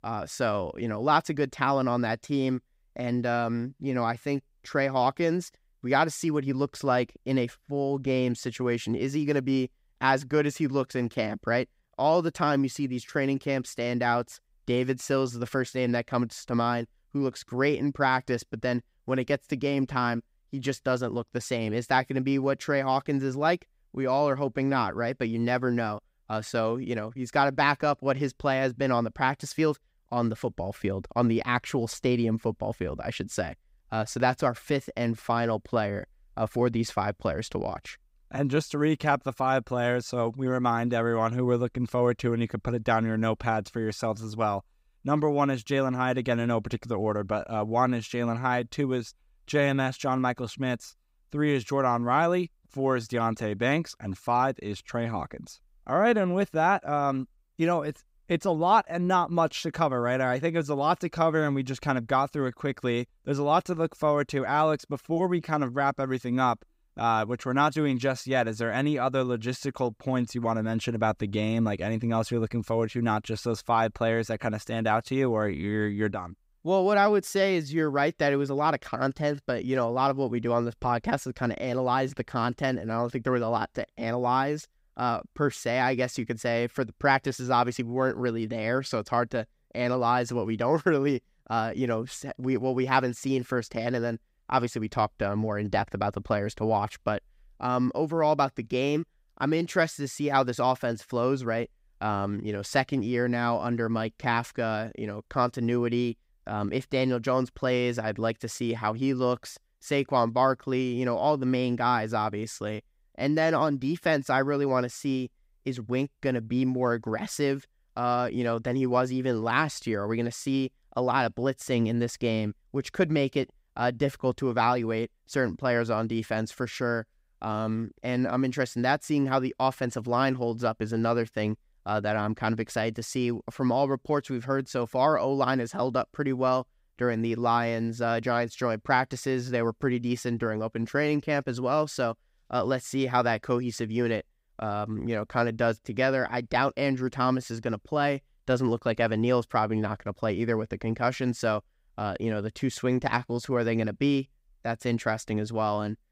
so, you know, lots of good talent on that team. And, um, you know, I think Trey Hawkins, we got to see what he looks like in a full game situation. Is he going to be as good as he looks in camp, right? All the time, you see these training camp standouts. David Sills is the first name that comes to mind, who looks great in practice, but then when it gets to game time, he just doesn't look the same. Is that going to be what Trey Hawkins is like? We all are hoping not, right? But you never know. Uh, so, you know, he's got to back up what his play has been on the practice field, on the football field, on the actual stadium football field, I should say. Uh, so that's our fifth and final player uh, for these five players to watch. And just to recap the five players, so we remind everyone who we're looking forward to, and you can put it down in your notepads for yourselves as well. Number one is Jalen Hyde, again, in no particular order, but uh, one is Jalen Hyde, two is JMS John Michael Schmitz, three is Jordan Riley, four is Deontay Banks, and five is Trey Hawkins. All right, and with that, um, you know, it's, it's a lot and not much to cover, right? I think there's a lot to cover, and we just kind of got through it quickly. There's a lot to look forward to. Alex, before we kind of wrap everything up, uh, which we're not doing just yet. Is there any other logistical points you want to mention about the game? Like anything else you're looking forward to, not just those five players that kind of stand out to you, or you're you're done. Well, what I would say is you're right that it was a lot of content, but you know a lot of what we do on this podcast is kind of analyze the content, and I don't think there was a lot to analyze uh, per se. I guess you could say for the practices, obviously we weren't really there, so it's hard to analyze what we don't really, uh, you know, we what we haven't seen firsthand, and then. Obviously, we talked uh, more in depth about the players to watch, but um, overall about the game, I'm interested to see how this offense flows, right? Um, you know, second year now under Mike Kafka, you know, continuity. Um, if Daniel Jones plays, I'd like to see how he looks. Saquon Barkley, you know, all the main guys, obviously. And then on defense, I really want to see is Wink going to be more aggressive, uh, you know, than he was even last year? Are we going to see a lot of blitzing in this game, which could make it. Uh, difficult to evaluate certain players on defense for sure, um, and I'm interested in that. Seeing how the offensive line holds up is another thing uh, that I'm kind of excited to see. From all reports we've heard so far, O line has held up pretty well during the Lions uh, Giants joint practices. They were pretty decent during open training camp as well. So uh, let's see how that cohesive unit, um, you know, kind of does together. I doubt Andrew Thomas is going to play. Doesn't look like Evan Neal probably not going to play either with the concussion. So. Uh, you know, the two swing tackles, who are they going to be? That's interesting as well. And